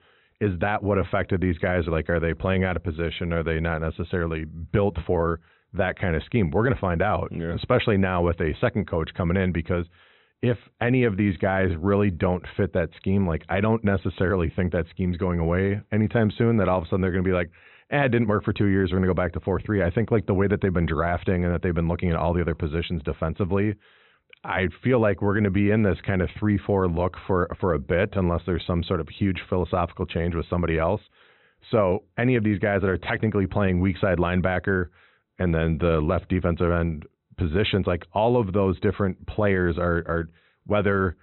is that what affected these guys like are they playing out of position are they not necessarily built for that kind of scheme we're going to find out yeah. especially now with a second coach coming in because if any of these guys really don't fit that scheme, like I don't necessarily think that scheme's going away anytime soon, that all of a sudden they're gonna be like, ah, eh, it didn't work for two years, we're gonna go back to four three. I think like the way that they've been drafting and that they've been looking at all the other positions defensively, I feel like we're gonna be in this kind of three, four look for for a bit, unless there's some sort of huge philosophical change with somebody else. So any of these guys that are technically playing weak side linebacker and then the left defensive end Positions like all of those different players are, are whether